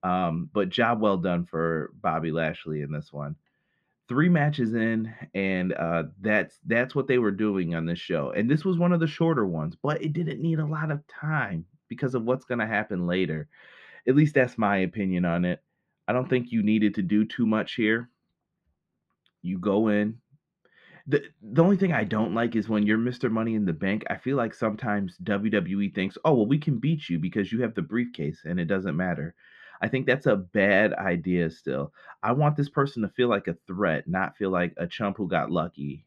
but job well done for Bobby Lashley in this one. Three matches in, and uh, that's that's what they were doing on this show. And this was one of the shorter ones, but it didn't need a lot of time because of what's going to happen later. At least that's my opinion on it. I don't think you needed to do too much here. You go in. The, the only thing I don't like is when you're Mr. Money in the Bank. I feel like sometimes WWE thinks, oh, well, we can beat you because you have the briefcase and it doesn't matter. I think that's a bad idea still. I want this person to feel like a threat, not feel like a chump who got lucky